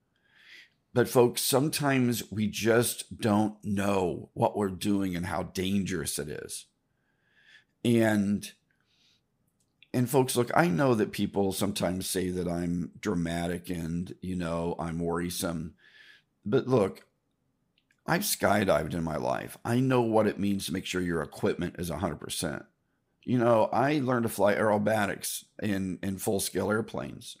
But folks, sometimes we just don't know what we're doing and how dangerous it is. And. And folks look, I know that people sometimes say that I'm dramatic and you know I'm worrisome. But look, I've skydived in my life. I know what it means to make sure your equipment is hundred percent. You know, I learned to fly aerobatics in, in full-scale airplanes.